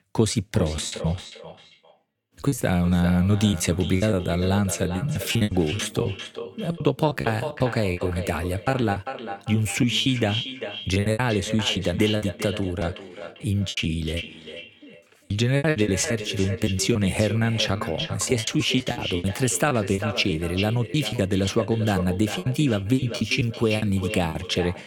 così prossimo. Questa è una notizia pubblicata da Lanza di, a fine agosto, ha avuto poca, poca eco in Italia, parla di un suicida generale suicida della dittatura in Cile. Il generale dell'esercito in pensione Hernán Chacón si è suicidato mentre stava per ricevere la notifica della sua condanna definitiva a 25 anni di carcere